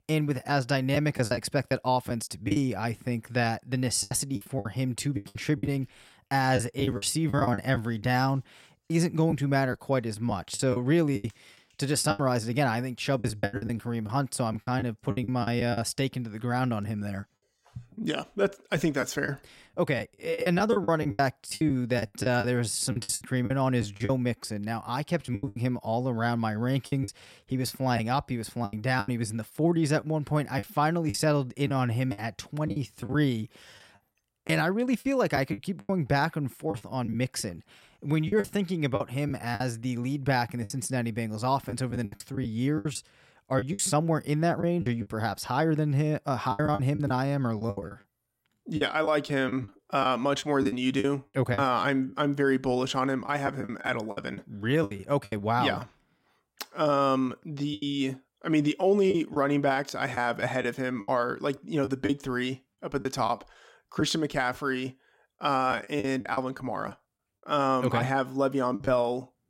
And with as dynamic as I expect that offense to be, I think that the necessity for him to be contributing as a receiver on every down isn't going to matter quite as much. So, really, to just summarize it again, I think Chubb is better than Kareem Hunt. So, I'm kind of putting my uh, stake into the ground on him there. Yeah, that I think that's fair. Okay, another running back too that uh, there is some disagreement on is Joe Mixon. Now I kept moving him all around my rankings. He was flying up, he was flying down, he was in the forties at one point. I finally settled in on him at twenty-three, and I really feel like I could keep going back and forth on Mixon. When you're thinking about him as the lead back in the Cincinnati Bengals offense over the next three years. Are you somewhere in that range? Are you perhaps higher than him, uh, higher on him than I am, or lower? Yeah, I like him uh, much more than you do. Okay, uh, I'm I'm very bullish on him. I have him at eleven. Really? Okay. Wow. Yeah. Um. The I mean the only running backs I have ahead of him are like you know the big three up at the top: Christian McCaffrey, uh, and Alvin Kamara. Um. Okay. I have Le'Veon Bell.